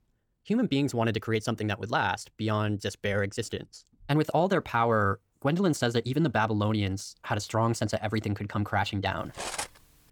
Human beings wanted to create something that would last beyond just bare existence. And with all their power, Gwendolyn says that even the Babylonians had a strong sense that everything could come crashing down.